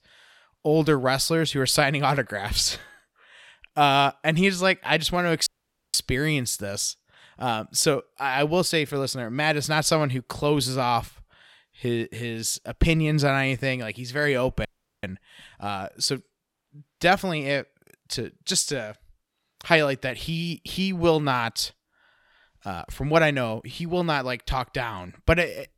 older wrestlers who are signing autographs uh and he's like i just want to experience this um uh, so i will say for the listener matt is not someone who closes off his, his opinions on anything like he's very open uh so definitely it to just to highlight that he he will not uh from what i know he will not like talk down but it